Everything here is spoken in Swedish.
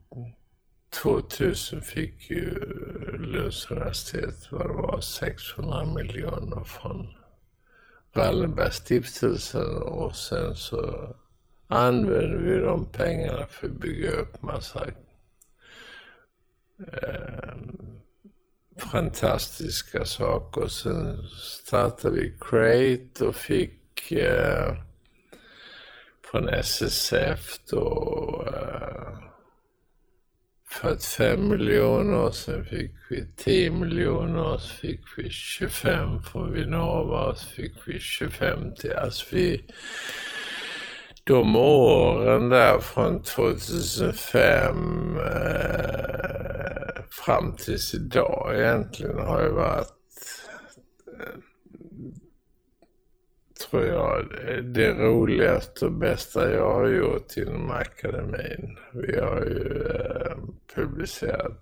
2000 fick ju Lunds universitet vad det var 600 miljoner från Wallenbergsstiftelsen och sen så använde vi de pengarna för att bygga upp massa uh, fantastiska saker. Sen startade vi Create och fick från SSF då 45 miljoner, sen fick vi 10 miljoner, sen fick vi 25 från Vinnova och så fick vi 25 till. Alltså de åren där från 2005 fram tills idag egentligen har ju varit, tror jag, det roligaste och bästa jag har gjort inom akademin. Vi har ju